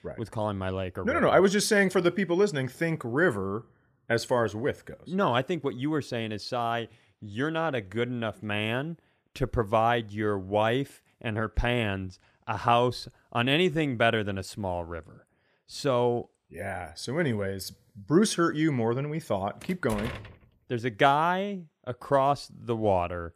right. with calling my lake a river. No, no, no. I was just saying for the people listening, think river as far as width goes. No, I think what you were saying is, Sai, you're not a good enough man to provide your wife and her pans a house on anything better than a small river. So, yeah. So anyways, Bruce hurt you more than we thought. Keep going. There's a guy across the water